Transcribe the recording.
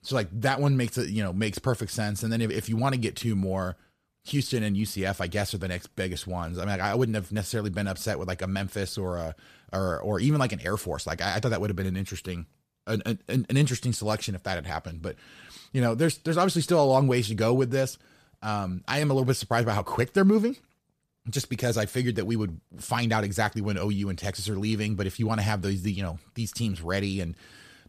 so like that one makes it you know makes perfect sense and then if, if you want to get two more houston and ucf i guess are the next biggest ones i mean like, i wouldn't have necessarily been upset with like a memphis or a or, or even like an air force like I, I thought that would have been an interesting an, an, an interesting selection if that had happened but you know there's there's obviously still a long ways to go with this um i am a little bit surprised by how quick they're moving just because i figured that we would find out exactly when ou and texas are leaving but if you want to have these you know these teams ready and